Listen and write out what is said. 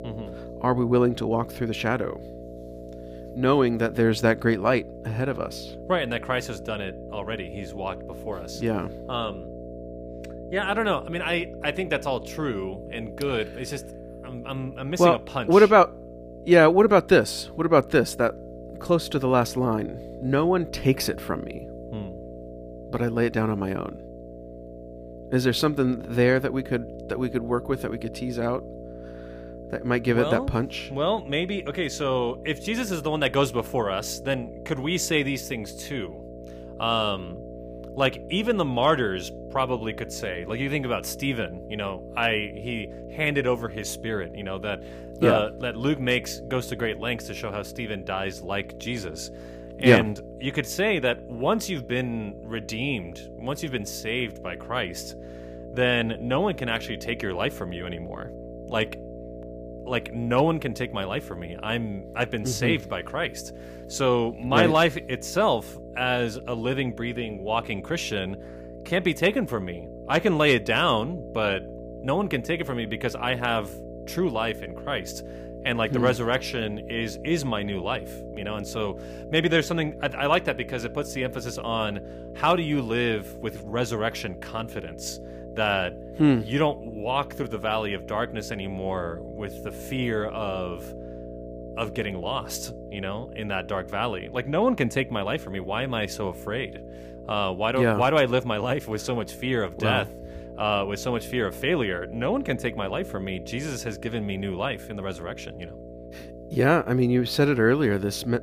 Are we willing to walk through the shadow? Knowing that there's that great light ahead of us, right, and that Christ has done it already; He's walked before us. Yeah, Um yeah. I don't know. I mean, I I think that's all true and good. It's just I'm I'm, I'm missing well, a punch. What about yeah? What about this? What about this? That close to the last line, no one takes it from me, hmm. but I lay it down on my own. Is there something there that we could that we could work with that we could tease out? That might give well, it that punch. Well, maybe. Okay, so if Jesus is the one that goes before us, then could we say these things too? Um Like, even the martyrs probably could say. Like, you think about Stephen. You know, I he handed over his spirit. You know that yeah. uh, that Luke makes goes to great lengths to show how Stephen dies like Jesus. And yeah. you could say that once you've been redeemed, once you've been saved by Christ, then no one can actually take your life from you anymore. Like like no one can take my life from me i'm i've been mm-hmm. saved by christ so my right. life itself as a living breathing walking christian can't be taken from me i can lay it down but no one can take it from me because i have true life in christ and like mm-hmm. the resurrection is is my new life you know and so maybe there's something I, I like that because it puts the emphasis on how do you live with resurrection confidence that hmm. you don't walk through the valley of darkness anymore with the fear of of getting lost, you know, in that dark valley. Like, no one can take my life from me. Why am I so afraid? Uh, why, do, yeah. why do I live my life with so much fear of death, right. uh, with so much fear of failure? No one can take my life from me. Jesus has given me new life in the resurrection, you know? Yeah, I mean, you said it earlier. This, me-